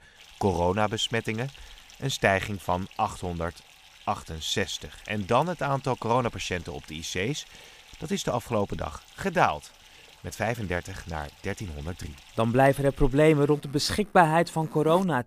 Coronabesmettingen een stijging van 868. En dan het aantal coronapatiënten op de IC's. Dat is de afgelopen dag gedaald. Met 35 naar 1303. Dan blijven er problemen rond de beschikbaarheid van